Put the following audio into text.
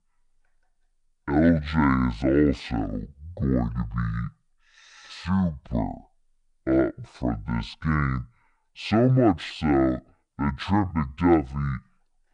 LJ is also going to be super up for this game, so much so that Trent McDuffie